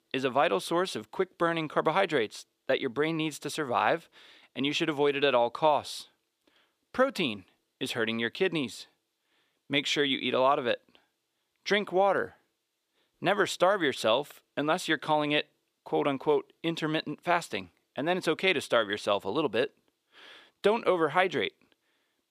is a vital source of quick burning carbohydrates that your brain needs to survive, and you should avoid it at all costs. Protein is hurting your kidneys make sure you eat a lot of it drink water never starve yourself unless you're calling it quote-unquote intermittent fasting and then it's okay to starve yourself a little bit don't overhydrate